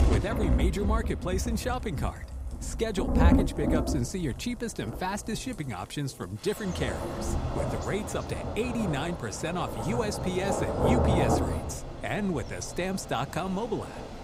with every major marketplace and shopping cart. Schedule package pickups and see your cheapest and fastest shipping options from different carriers. With rates up to 89% off USPS and UPS rates. And with the Stamps.com mobile app,